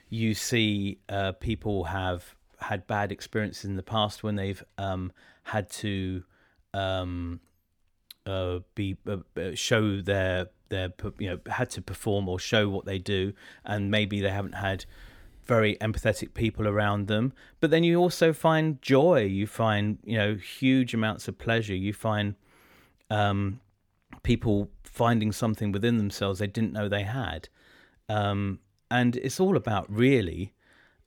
you see, uh, people have had bad experiences in the past when they've um, had to um, uh, be uh, show their their you know had to perform or show what they do, and maybe they haven't had very empathetic people around them. But then you also find joy. You find you know huge amounts of pleasure. You find um, people. Finding something within themselves they didn't know they had, um, and it's all about really